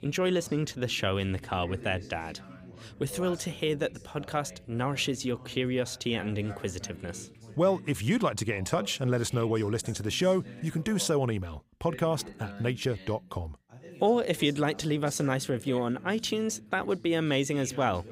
enjoy listening to the show in the car with their dad. We're thrilled to hear that the podcast nourishes your curiosity and inquisitiveness. Well, if you'd like to get in touch and let us know where you're listening to the show, you can do so on email, podcast at nature.com. Or if you'd like to leave us a nice review on iTunes, that would be amazing as well.